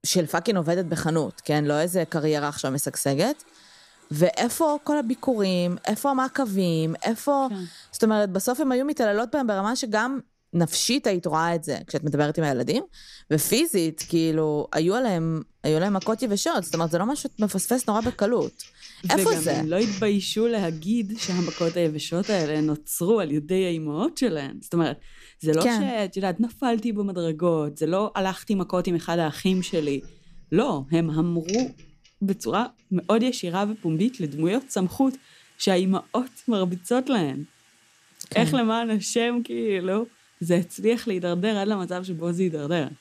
של פאקינג עובדת בחנות, כן? לא איזה קריירה עכשיו משגשגת. ואיפה כל הביקורים, איפה המעקבים, איפה... כן. זאת אומרת, בסוף הם היו מתעללות בהם ברמה שגם נפשית היית רואה את זה, כשאת מדברת עם הילדים, ופיזית, כאילו, היו עליהם, עליהם מכות יבשות, זאת אומרת, זה לא משהו מפספס נורא בקלות. איפה וגם זה? וגם הם לא התביישו להגיד שהמכות היבשות האלה נוצרו על ידי האימהות שלהם. זאת אומרת, זה לא ש... את יודעת, נפלתי במדרגות, זה לא הלכתי מכות עם אחד האחים שלי. לא, הם אמרו... בצורה מאוד ישירה ופומבית לדמויות סמכות שהאימהות מרביצות להן. כן. איך למען השם, כאילו, זה הצליח להידרדר עד למצב שבו זה יידרדר.